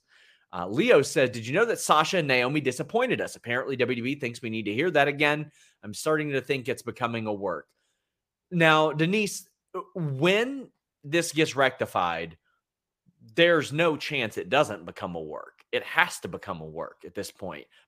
Uh, Leo said, Did you know that Sasha and Naomi disappointed us? Apparently, WWE thinks we need to hear that again. I'm starting to think it's becoming a work. Now, Denise, when this gets rectified, there's no chance it doesn't become a work. It has to become a work at this point